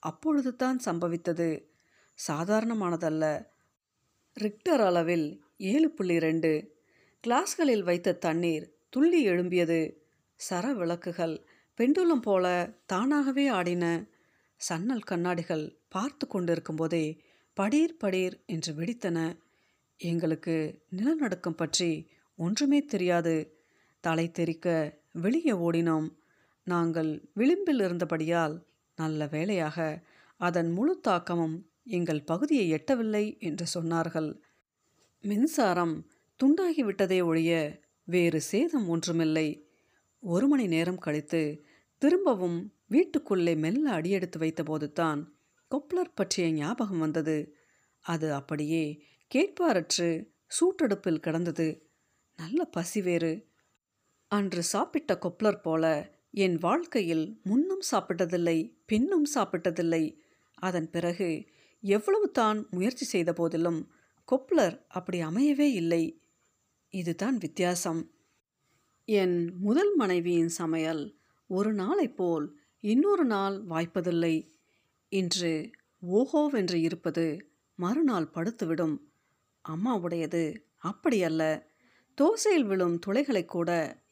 அப்பொழுதுதான் சம்பவித்தது சாதாரணமானதல்ல ரிக்டர் அளவில் ஏழு புள்ளி ரெண்டு கிளாஸ்களில் வைத்த தண்ணீர் துள்ளி எழும்பியது சர விளக்குகள் பெண்டுலம் போல தானாகவே ஆடின சன்னல் கண்ணாடிகள் பார்த்து போதே படீர் படீர் என்று வெடித்தன எங்களுக்கு நிலநடுக்கம் பற்றி ஒன்றுமே தெரியாது தலை தெரிக்க வெளியே ஓடினோம் நாங்கள் விளிம்பில் இருந்தபடியால் நல்ல வேலையாக அதன் முழு தாக்கமும் எங்கள் பகுதியை எட்டவில்லை என்று சொன்னார்கள் மின்சாரம் துண்டாகிவிட்டதே ஒழிய வேறு சேதம் ஒன்றுமில்லை ஒரு மணி நேரம் கழித்து திரும்பவும் வீட்டுக்குள்ளே மெல்ல அடியெடுத்து வைத்தபோது தான் கொப்ளர் பற்றிய ஞாபகம் வந்தது அது அப்படியே கேட்பாரற்று சூட்டெடுப்பில் கிடந்தது நல்ல பசி வேறு அன்று சாப்பிட்ட கொப்ளர் போல என் வாழ்க்கையில் முன்னும் சாப்பிட்டதில்லை பின்னும் சாப்பிட்டதில்லை அதன் பிறகு எவ்வளவு தான் முயற்சி செய்த போதிலும் கொப்ளர் அப்படி அமையவே இல்லை இதுதான் வித்தியாசம் என் முதல் மனைவியின் சமையல் ஒரு நாளை போல் இன்னொரு நாள் வாய்ப்பதில்லை இன்று ஓஹோவென்று இருப்பது மறுநாள் படுத்துவிடும் அம்மாவுடையது அப்படியல்ல தோசையில் விழும் துளைகளை